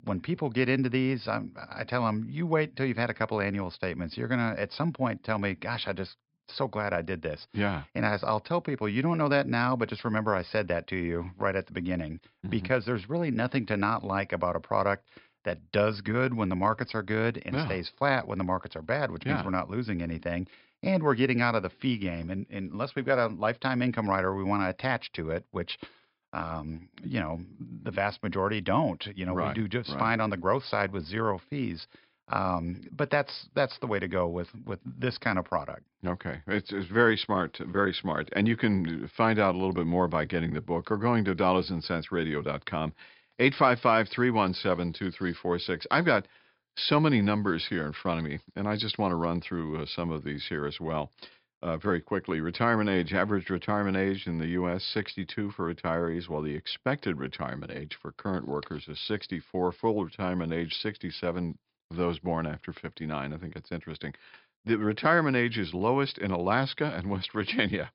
when people get into these I'm, i tell them you wait until you've had a couple annual statements you're gonna at some point tell me gosh i just so glad i did this yeah and I, i'll tell people you don't know that now but just remember i said that to you right at the beginning mm-hmm. because there's really nothing to not like about a product that does good when the markets are good and yeah. stays flat when the markets are bad which yeah. means we're not losing anything and We're getting out of the fee game, and, and unless we've got a lifetime income rider we want to attach to it, which, um, you know, the vast majority don't. You know, right, we do just right. fine on the growth side with zero fees. Um, but that's that's the way to go with, with this kind of product, okay? It's, it's very smart, very smart. And you can find out a little bit more by getting the book or going to dollarsandsenseradio.com. 855 317 2346. I've got so many numbers here in front of me and i just want to run through uh, some of these here as well uh, very quickly retirement age average retirement age in the us 62 for retirees while the expected retirement age for current workers is 64 full retirement age 67 of those born after 59 i think it's interesting the retirement age is lowest in alaska and west virginia